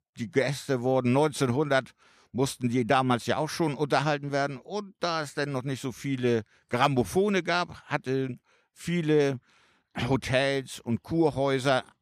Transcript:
Die Gäste wurden 1900, mussten die damals ja auch schon unterhalten werden. Und da es denn noch nicht so viele Grammophone gab, hatten viele Hotels und Kurhäuser